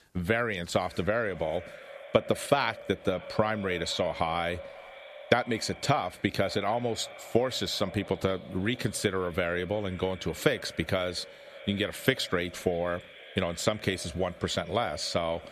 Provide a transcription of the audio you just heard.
variance off the variable. But the fact that the prime rate is so high, that makes it tough because it almost forces some people to reconsider a variable and go into a fix because you can get a fixed rate for. You know, in some cases, one percent less. So, uh,